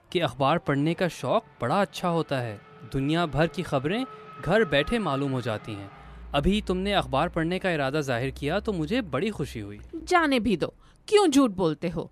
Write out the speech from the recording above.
कि अखबार पढ़ने का शौक बड़ा अच्छा होता है दुनिया भर की खबरें घर बैठे मालूम हो जाती हैं अभी तुमने अखबार पढ़ने का इरादा जाहिर किया तो मुझे बड़ी खुशी हुई जाने भी दो क्यों झूठ बोलते हो